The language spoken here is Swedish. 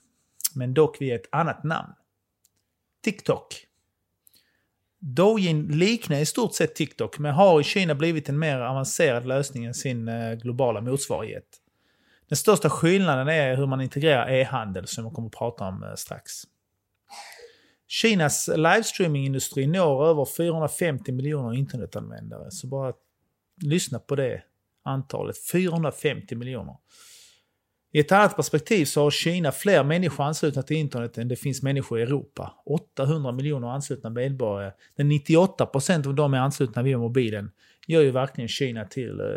men dock vid ett annat namn. TikTok. Douyin liknar i stort sett TikTok, men har i Kina blivit en mer avancerad lösning än sin globala motsvarighet. Den största skillnaden är hur man integrerar e-handel som jag kommer att prata om strax. Kinas livestreamingindustri når över 450 miljoner internetanvändare. Så bara lyssna på det antalet, 450 miljoner. I ett annat perspektiv så har Kina fler människor anslutna till internet än det finns människor i Europa. 800 miljoner anslutna medborgare, där 98% av dem är anslutna via mobilen, gör ju verkligen Kina till